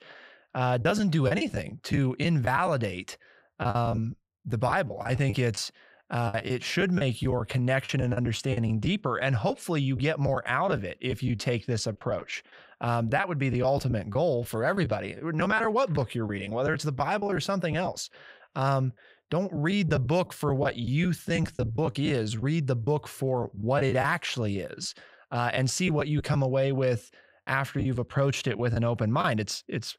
uh, doesn't do anything to invalidate um the Bible. I think it's uh, it should make your connection and understanding deeper. and hopefully you get more out of it if you take this approach. Um, that would be the ultimate goal for everybody, no matter what book you're reading, whether it's the Bible or something else. Um, don't read the book for what you think the book is. Read the book for what it actually is, uh, and see what you come away with after you've approached it with an open mind. It's it's